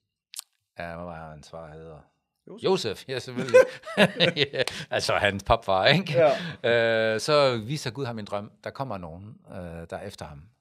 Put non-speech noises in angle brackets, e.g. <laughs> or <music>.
uh, hvad var hans svar, hedder Josef? Ja, selvfølgelig. <laughs> altså hans var ikke? Ja. Øh, så viser Gud ham en drøm. Der kommer nogen, øh, der er efter ham. Mm.